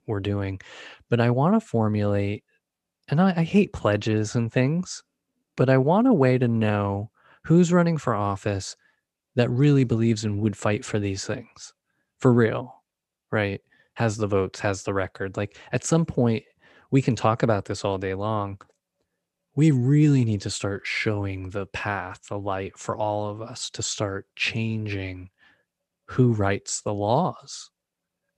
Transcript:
we're doing but i want to formulate and I, I hate pledges and things but i want a way to know who's running for office that really believes and would fight for these things for real right has the votes has the record like at some point we can talk about this all day long. We really need to start showing the path, the light for all of us to start changing who writes the laws,